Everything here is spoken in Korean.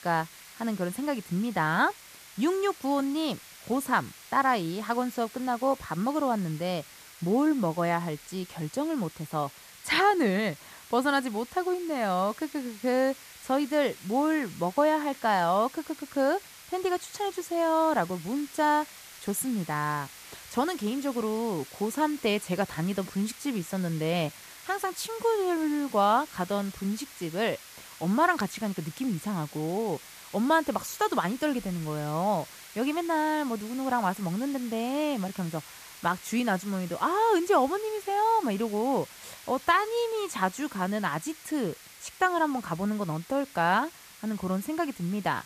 하는 그런 생각이 듭니다. 6695님. 고3 딸아이 학원 수업 끝나고 밥 먹으러 왔는데 뭘 먹어야 할지 결정을 못해서 차을 벗어나지 못하고 있네요. 크크크크 저희들 뭘 먹어야 할까요? 크크크크 텐디가 추천해 주세요. 라고 문자 좋습니다. 저는 개인적으로 고3 때 제가 다니던 분식집이 있었는데 항상 친구들과 가던 분식집을 엄마랑 같이 가니까 느낌이 이상하고 엄마한테 막 수다도 많이 떨게 되는 거예요. 여기 맨날 뭐 누구누구랑 와서 먹는 덴데, 막 이렇게 하면서 막 주인 아주머니도, 아, 은지 어머님이세요? 막 이러고, 어, 따님이 자주 가는 아지트 식당을 한번 가보는 건 어떨까 하는 그런 생각이 듭니다.